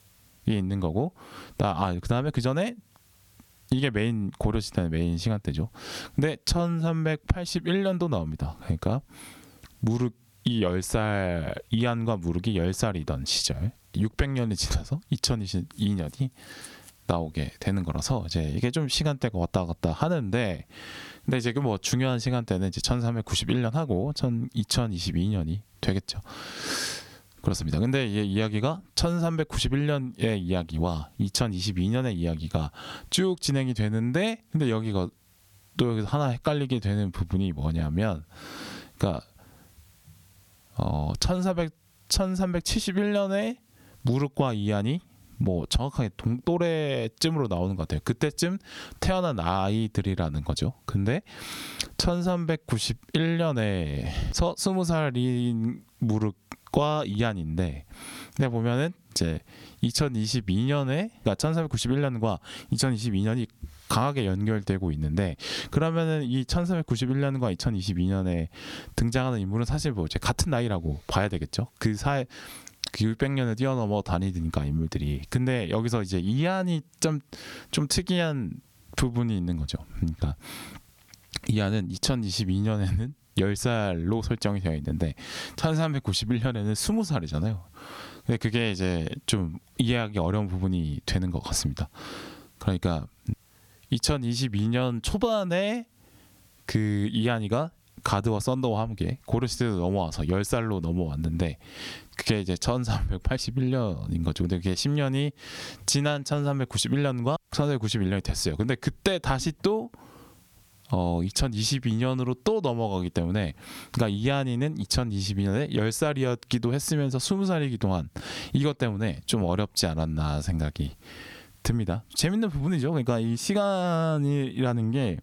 있는 거고 아, 그다음에 그전에 이게 메인 고려시대 의 메인 시간대죠 근데 1381년도 나옵니다 그러니까 무륵 이열살 이안과 무륵이 열 살이던 시절 600년이 지나서 2022년이 나오게 되는 거라서 이제 이게 좀 시간대가 왔다 갔다 하는데 근데 이제 그뭐 중요한 시간대는 이제 1391년하고 1202년이 되겠죠. 그렇습니다. 근데 이 이야기가 1391년의 이야기와 2022년의 이야기가 쭉 진행이 되는데, 근데 여기가 또 여기서 하나 헷갈리게 되는 부분이 뭐냐면, 그러니까 어, 1400, 1371년에 무릎과 이안이 뭐 정확하게 동 또래쯤으로 나오는 것 같아요. 그때쯤 태어난 아이들이라는 거죠. 근데 1391년에서 스무 살인 무릎 과 이안인데. 내 보면은 이제 2022년에 그러니까 1391년과 2022년이 강하게 연결되고 있는데 그러면은 이 1391년과 2022년에 등장하는 인물은 사실 뭐 같은 나이라고 봐야 되겠죠. 그6 그0 0년을 뛰어넘어 다니는 인물들이. 근데 여기서 이제 이안이 좀좀 특이한 부분이 있는 거죠. 그러니까 이안은 2022년에는 열 살로 설정이 되어 있는데 1391년에는 스무 살이잖아요. 근데 그게 이제 좀 이해하기 어려운 부분이 되는 것 같습니다. 그러니까 2022년 초반에 그 이한이가 가드와 썬더와 함께 고르시드 넘어와서 열 살로 넘어왔는데 그게 이제 1381년인 거죠. 근데 그게 10년이 지난 1391년과 1391년이 됐어요. 근데 그때 다시 또어 2022년으로 또 넘어가기 때문에, 그러니까 이 아이는 2022년에 열 살이었기도 했으면서 스무 살이기도 한 이것 때문에 좀 어렵지 않았나 생각이 듭니다. 재밌는 부분이죠. 그러니까 이 시간이라는 게